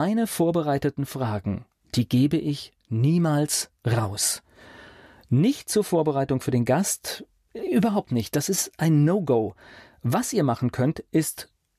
vorbereiteten Fragen, die gebe ich niemals raus. Nicht zur Vorbereitung für den Gast? Überhaupt nicht. Das ist ein No-Go. Was ihr machen könnt, ist.